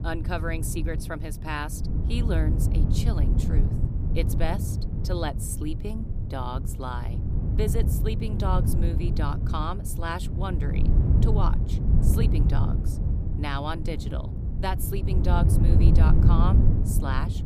Uncovering secrets from his past, he learns a chilling truth. It's best to let sleeping dogs lie. Visit sleepingdogsmovie.com slash wondery to watch. Sleeping Dogs. Now on digital. That's sleepingdogsmovie.com slash